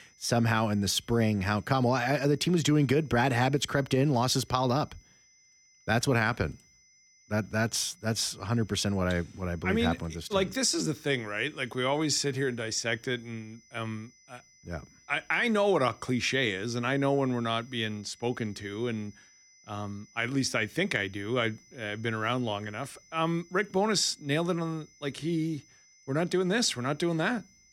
somehow in the spring. How come? Well, I, I, the team was doing good. Brad Habits crept in, losses piled up. That's what happened. That that's that's one hundred percent what I what I believe I mean, happened with this team. Like this is the thing, right? Like we always sit here and dissect it. And um, yeah, I, I know what a cliche is, and I know when we're not being spoken to, and um, I, at least I think I do. I have been around long enough. Um, Rick Bonus nailed it on. Like he, we're not doing this. We're not doing that.